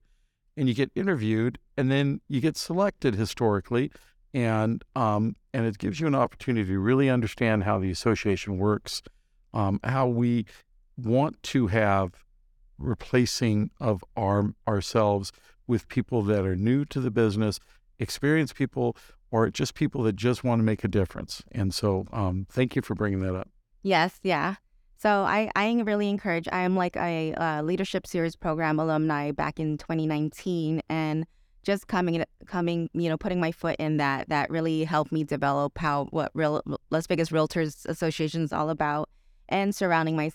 and you get interviewed, and then you get selected historically, and um, and it gives you an opportunity to really understand how the association works, um, how we want to have replacing of our ourselves with people that are new to the business, experienced people, or just people that just want to make a difference. And so, um, thank you for bringing that up. Yes. Yeah. So I I'm really encourage I am like a uh, leadership series program alumni back in 2019 and just coming coming you know putting my foot in that that really helped me develop how what real Las Vegas Realtors Association is all about and surrounding